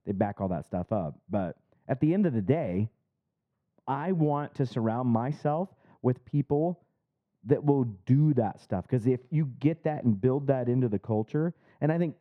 they back all that stuff up. But at the end of the day, I want to surround myself with people that will do that stuff. Cause if you get that and build that into the culture, and I think